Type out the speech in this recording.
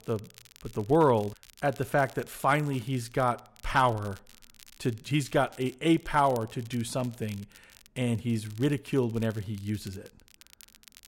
the but the world at the fact that finally he's got power to he's got a, a power to do something and he's ridiculed whenever he uses it.